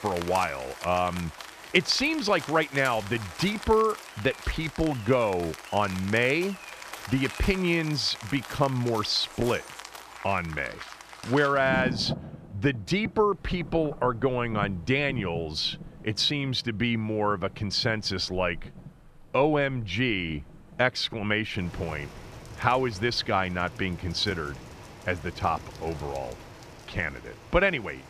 a while. Um, it seems like right now the deeper that people go on may the opinions become more split on may whereas the deeper people are going on daniels it seems to be more of a consensus like omg exclamation point how is this guy not being considered as the top overall candidate but anyway